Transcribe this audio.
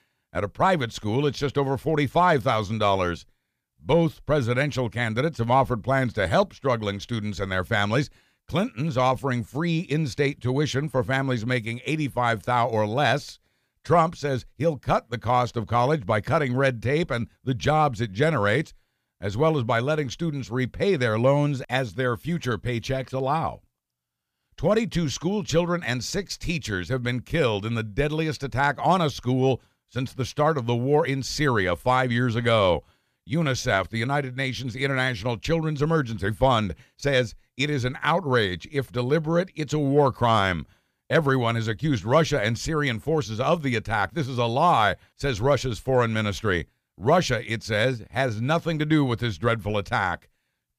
at a private school it's just over forty five thousand dollars both presidential candidates have offered plans to help struggling students and their families clinton's offering free in-state tuition for families making eighty-five thousand or less trump says he'll cut the cost of college by cutting red tape and the jobs it generates as well as by letting students repay their loans as their future paychecks allow twenty-two school children and six teachers have been killed in the deadliest attack on a school since the start of the war in syria five years ago UNICEF, the United Nations International Children's Emergency Fund, says it is an outrage. If deliberate, it's a war crime. Everyone has accused Russia and Syrian forces of the attack. This is a lie, says Russia's foreign ministry. Russia, it says, has nothing to do with this dreadful attack.